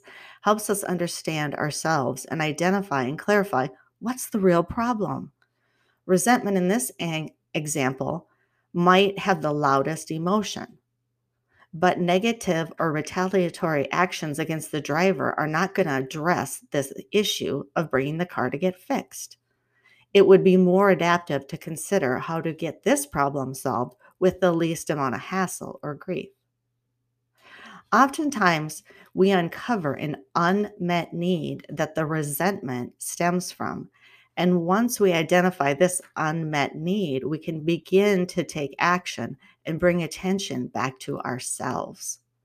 helps us understand ourselves and identify and clarify what's the real problem. Resentment in this ang- example might have the loudest emotion, but negative or retaliatory actions against the driver are not going to address this issue of bringing the car to get fixed. It would be more adaptive to consider how to get this problem solved. With the least amount of hassle or grief. Oftentimes, we uncover an unmet need that the resentment stems from. And once we identify this unmet need, we can begin to take action and bring attention back to ourselves